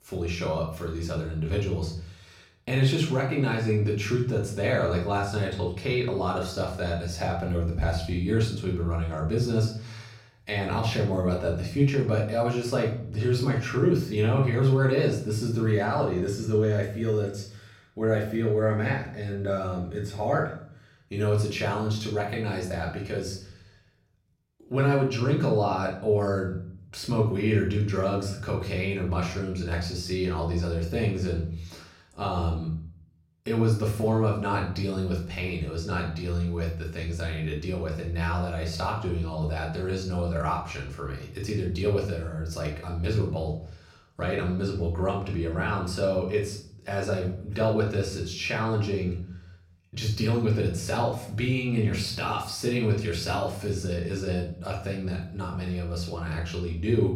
fully show up for these other individuals and it's just recognizing the truth that's there like last night i told kate a lot of stuff that has happened over the past few years since we've been running our business and i'll share more about that in the future but i was just like here's my truth you know here's where it is this is the reality this is the way i feel that's where i feel where i'm at and um, it's hard you know, it's a challenge to recognize that because when I would drink a lot or smoke weed or do drugs, cocaine or mushrooms and ecstasy and all these other things, and um, it was the form of not dealing with pain. It was not dealing with the things that I need to deal with. And now that I stopped doing all of that, there is no other option for me. It's either deal with it or it's like I'm miserable, right? I'm a miserable grump to be around. So it's as I've dealt with this, it's challenging just dealing with it itself being in your stuff sitting with yourself is, a, is it a thing that not many of us want to actually do